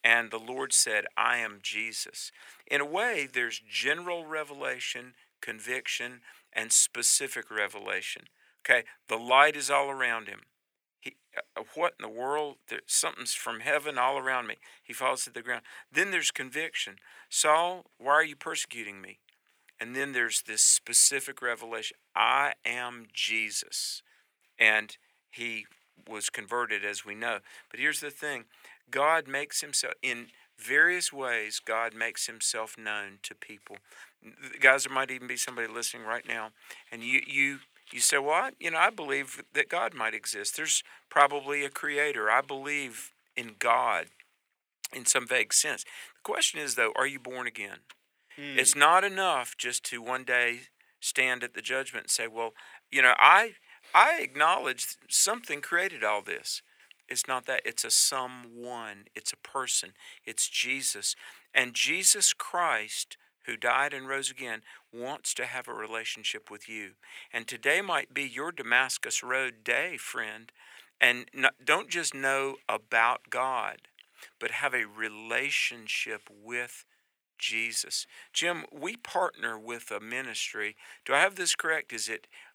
And the Lord said, I am Jesus. In a way, there's general revelation, conviction, and specific revelation. Okay, the light is all around him. He, uh, what in the world? There, something's from heaven all around me. He falls to the ground. Then there's conviction Saul, why are you persecuting me? And then there's this specific revelation I am Jesus. And he was converted, as we know. But here's the thing God makes himself, in various ways, God makes himself known to people. The guys, there might even be somebody listening right now, and you. you you say, well, I, you know, I believe that God might exist. There's probably a creator. I believe in God in some vague sense. The question is, though, are you born again? Hmm. It's not enough just to one day stand at the judgment and say, Well, you know, I I acknowledge something created all this. It's not that. It's a someone, it's a person, it's Jesus. And Jesus Christ. Who died and rose again wants to have a relationship with you, and today might be your Damascus Road day, friend. And n- don't just know about God, but have a relationship with Jesus. Jim, we partner with a ministry. Do I have this correct? Is it